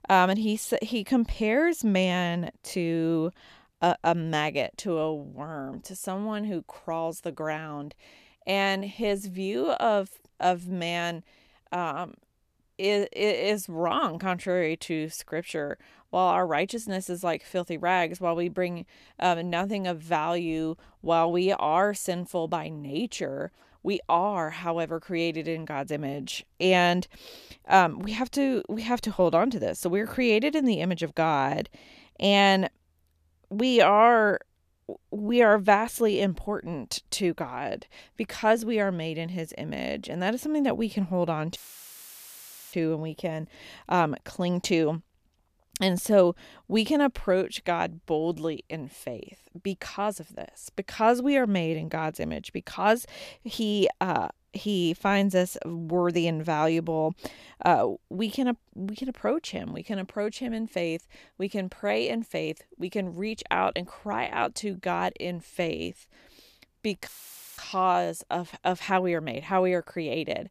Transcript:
Um, and he he compares man to a, a maggot, to a worm, to someone who crawls the ground, and his view of of man. Um, is wrong contrary to scripture while our righteousness is like filthy rags while we bring um, nothing of value while we are sinful by nature we are however created in god's image and um, we have to we have to hold on to this so we're created in the image of god and we are we are vastly important to god because we are made in his image and that is something that we can hold on to and we can um, cling to and so we can approach god boldly in faith because of this because we are made in god's image because he uh, he finds us worthy and valuable. Uh, we can we can approach him. We can approach him in faith. We can pray in faith. We can reach out and cry out to God in faith, because of of how we are made, how we are created,